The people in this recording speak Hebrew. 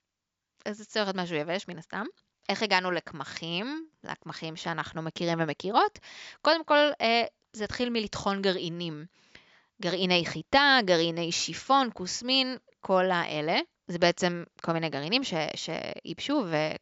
זה צורך משהו יבש, מן הסתם. איך הגענו לקמחים? זה שאנחנו מכירים ומכירות. קודם כל, אה, זה התחיל מלטחון גרעינים. גרעיני חיטה, גרעיני שיפון, כוסמין, כל האלה. זה בעצם כל מיני גרעינים שייבשו